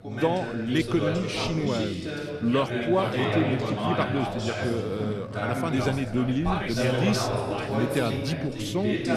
dans l'économie chinoise. Leur poids a été multiplié par deux. C'est-à-dire que euh, à la fin des années 2000-2010, on était à